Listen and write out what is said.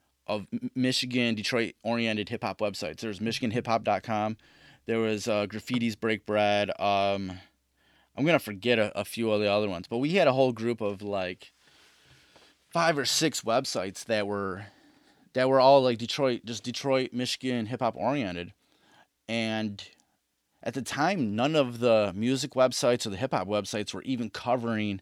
of Michigan, Detroit-oriented hip hop websites. There was MichiganHipHop.com. There was uh, Graffiti's Break Brad. Um, I'm gonna forget a-, a few of the other ones, but we had a whole group of like five or six websites that were that were all like Detroit, just Detroit, Michigan hip hop oriented, and. At the time, none of the music websites or the hip hop websites were even covering